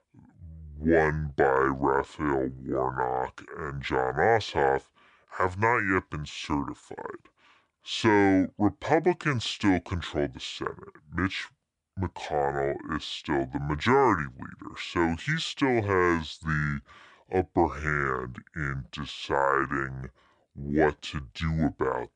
won by Raphael Warnock and John Ossoff, have not yet been certified. So Republicans still control the Senate. Mitch McConnell is still the majority leader. So he still has the upper hand in deciding what to do about